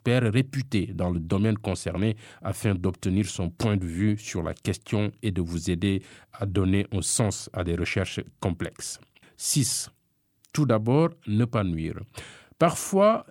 réputé dans le domaine concerné afin d'obtenir son point de vue sur la question et de vous aider à donner un sens à des recherches complexes. 6. Tout d'abord, ne pas nuire. Parfois,